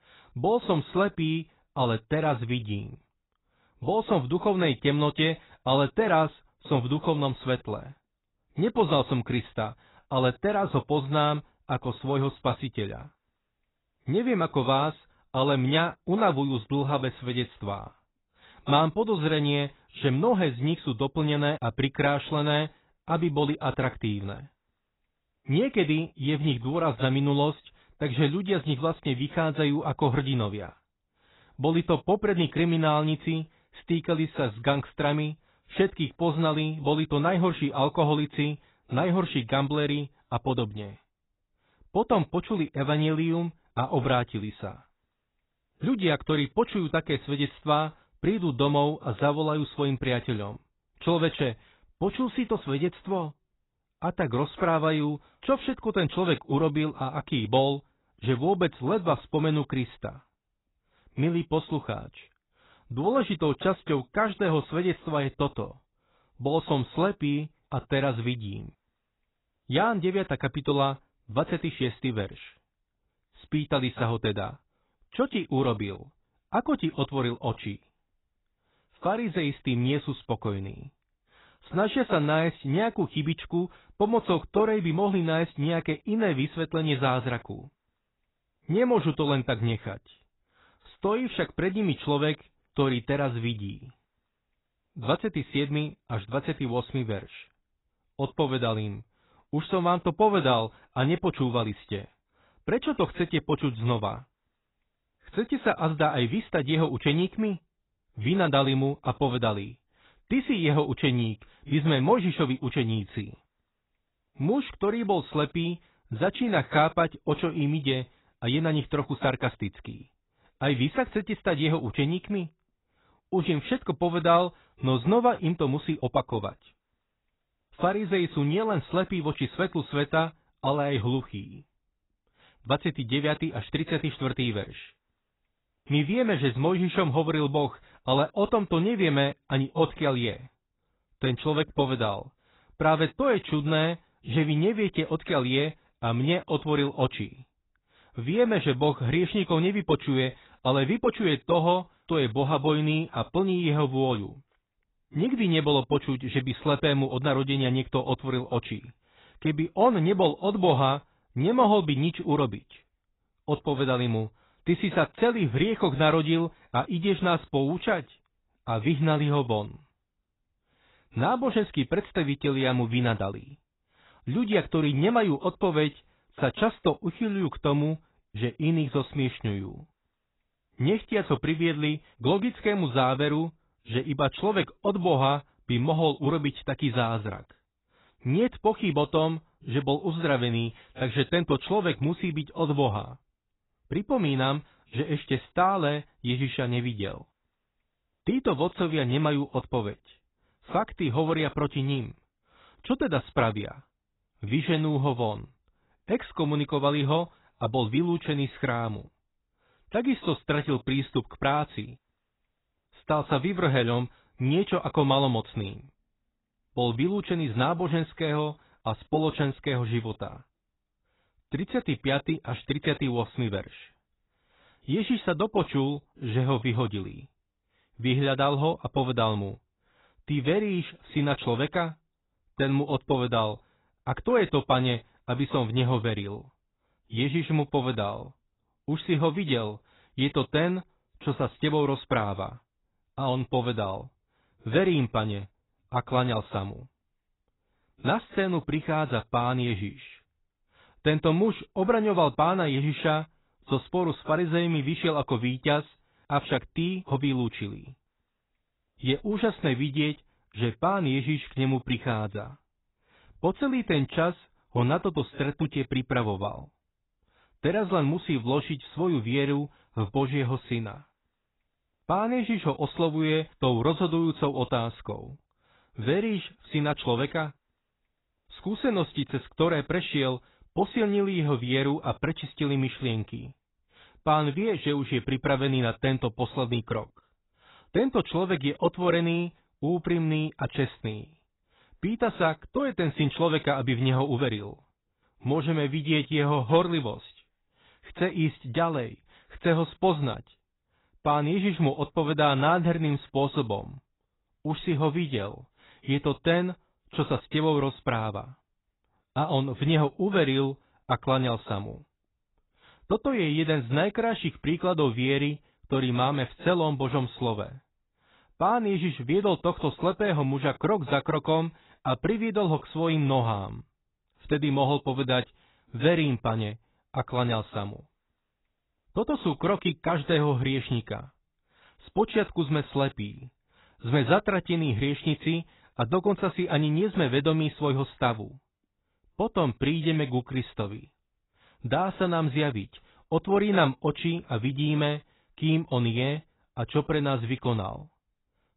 Bol som slepý, ale teraz vidím. Bol som v duchovnej temnote, ale teraz som v duchovnom svetle. Nepoznal som Krista, ale teraz ho poznám ako svojho spasiteľa. Neviem ako vás, ale mňa unavujú zdlhavé svedectvá. Mám podozrenie, že mnohé z nich sú doplnené a prikrášlené, aby boli atraktívne. Niekedy je v nich dôraz na minulosť, takže ľudia z nich vlastne vychádzajú ako hrdinovia. Boli to poprední kriminálnici, stýkali sa s gangstrami, všetkých poznali, boli to najhorší alkoholici, najhorší gambleri a podobne. Potom počuli Evangelium a obrátili sa. Ľudia, ktorí počujú také svedectvá, prídu domov a zavolajú svojim priateľom. Človeče, počul si to svedectvo? A tak rozprávajú, čo všetko ten človek urobil a aký bol, že vôbec ledva spomenú Krista. Milý poslucháč, dôležitou časťou každého svedectva je toto. Bol som slepý a teraz vidím. Ján 9. kapitola 26. verš Spýtali sa ho teda, čo ti urobil? Ako ti otvoril oči? Farizej tým nie sú spokojní. Snažia sa nájsť nejakú chybičku, pomocou ktorej by mohli nájsť nejaké iné vysvetlenie zázraku. Nemôžu to len tak nechať. Stojí však pred nimi človek, ktorý teraz vidí. 27. až 28. verš Odpovedal im, už som vám to povedal a nepočúvali ste. Prečo to chcete počuť znova? Chcete sa azda aj vystať jeho učeníkmi? Vy mu a povedali, ty si jeho učeník, my sme Mojžišovi učeníci. Muž, ktorý bol slepý, začína chápať, o čo im ide a je na nich trochu sarkastický. Aj vy sa chcete stať jeho učeníkmi? Už im všetko povedal, no znova im to musí opakovať. Farizej sú nielen slepí voči svetlu sveta, ale aj hluchí. 29. až 34. verš. My vieme, že s Mojžišom hovoril Boh, ale o tom to nevieme ani odkiaľ je. Ten človek povedal, práve to je čudné, že vy neviete odkiaľ je a mne otvoril oči. Vieme, že Boh hriešnikov nevypočuje, ale vypočuje toho, kto je Boha bojný a plní jeho vôľu. Nikdy nebolo počuť, že by slepému od narodenia niekto otvoril oči. Keby on nebol od Boha, nemohol by nič urobiť. Odpovedali mu, ty si sa celý v riechoch narodil a ideš nás poučať? A vyhnali ho von. Náboženskí predstavitelia mu vynadali. Ľudia, ktorí nemajú odpoveď, sa často uchyľujú k tomu, že iných zosmiešňujú. Nechtiac ho priviedli k logickému záveru, že iba človek od Boha by mohol urobiť taký zázrak. Niet pochyb o tom, že bol uzdravený, takže tento človek musí byť od Boha. Pripomínam, že ešte stále Ježiša nevidel. Títo vodcovia nemajú odpoveď. Fakty hovoria proti nim. Čo teda spravia? Vyženú ho von. Exkomunikovali ho a bol vylúčený z chrámu. Takisto stratil prístup k práci. Stal sa vyvrheľom, niečo ako malomocným. Bol vylúčený z náboženského a spoločenského života. 35. až 38. verš Ježíš sa dopočul, že ho vyhodili. Vyhľadal ho a povedal mu, Ty veríš v syna človeka? Ten mu odpovedal, A kto je to, pane, aby som v neho veril? Ježíš mu povedal, Už si ho videl, je to ten, čo sa s tebou rozpráva. A on povedal, Verím, pane, a klaňal sa mu na scénu prichádza pán Ježiš. Tento muž obraňoval pána Ježiša, zo so sporu s farizejmi vyšiel ako víťaz, avšak tí ho vylúčili. Je úžasné vidieť, že pán Ježiš k nemu prichádza. Po celý ten čas ho na toto stretnutie pripravoval. Teraz len musí vložiť svoju vieru v Božieho syna. Pán Ježiš ho oslovuje tou rozhodujúcou otázkou. Veríš v syna človeka? Skúsenosti, cez ktoré prešiel, posilnili jeho vieru a prečistili myšlienky. Pán vie, že už je pripravený na tento posledný krok. Tento človek je otvorený, úprimný a čestný. Pýta sa, kto je ten syn človeka, aby v neho uveril. Môžeme vidieť jeho horlivosť. Chce ísť ďalej, chce ho spoznať. Pán Ježiš mu odpovedá nádherným spôsobom. Už si ho videl. Je to ten, čo sa s tebou rozpráva. A on v neho uveril a kláňal sa mu. Toto je jeden z najkrajších príkladov viery, ktorý máme v celom Božom slove. Pán Ježiš viedol tohto slepého muža krok za krokom a priviedol ho k svojim nohám. Vtedy mohol povedať, verím, pane, a kláňal sa mu. Toto sú kroky každého hriešnika. Z počiatku sme slepí sme zatratení hriešnici a dokonca si ani nie sme vedomí svojho stavu. Potom prídeme ku Kristovi. Dá sa nám zjaviť, otvorí nám oči a vidíme, kým On je a čo pre nás vykonal.